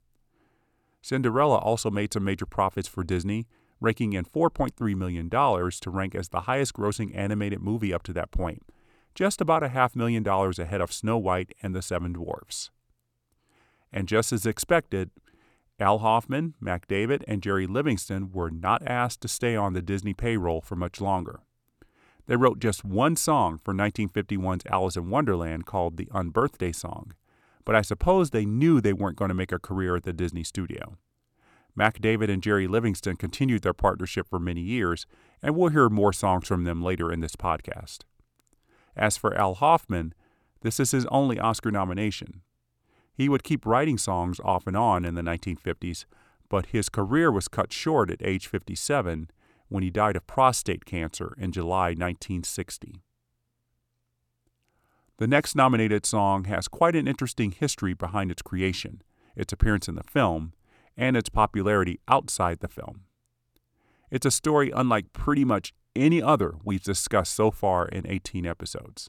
Cinderella also made some major profits for Disney ranking in $4.3 million to rank as the highest-grossing animated movie up to that point just about a half million dollars ahead of snow white and the seven dwarfs. and just as expected al hoffman mac david and jerry livingston were not asked to stay on the disney payroll for much longer they wrote just one song for 1951's alice in wonderland called the unbirthday song but i suppose they knew they weren't going to make a career at the disney studio. Mac David and Jerry Livingston continued their partnership for many years, and we'll hear more songs from them later in this podcast. As for Al Hoffman, this is his only Oscar nomination. He would keep writing songs off and on in the 1950s, but his career was cut short at age 57 when he died of prostate cancer in July 1960. The next nominated song has quite an interesting history behind its creation. Its appearance in the film and its popularity outside the film. It's a story unlike pretty much any other we've discussed so far in 18 episodes.